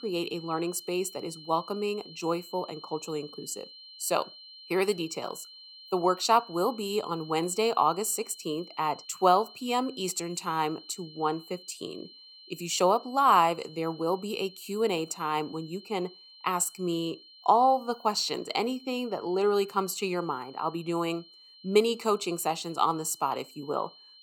a learning space that is welcoming, joyful, and culturally inclusive. So, here are the details. The workshop will be on Wednesday, August 16th at 12 p.m. Eastern Time to 1:15. If you show up live, there will be a Q&A time when you can ask me all the questions, anything that literally comes to your mind. I'll be doing mini coaching sessions on the spot if you will.